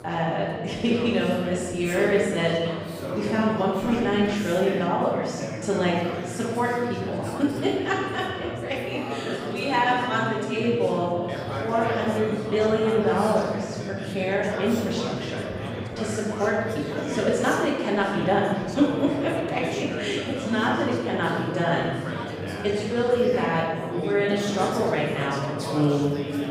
you know this year is that we found $1.9 trillion to like support people right we have on the table $400 billion for care infrastructure to support people so it's not that it cannot be done right it's not mm-hmm. that it cannot be done it's really that we're in a struggle right now between